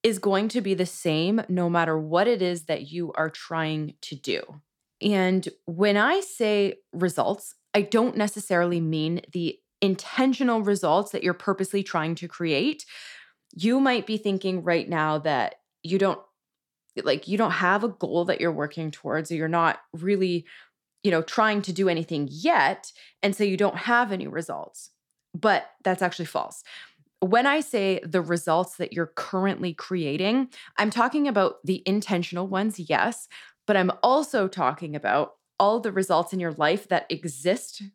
is going to be the same no matter what it is that you are trying to do. And when I say results, I don't necessarily mean the intentional results that you're purposely trying to create. You might be thinking right now that you don't like you don't have a goal that you're working towards or you're not really, you know, trying to do anything yet and so you don't have any results. But that's actually false. When I say the results that you're currently creating, I'm talking about the intentional ones, yes, but I'm also talking about all the results in your life that exist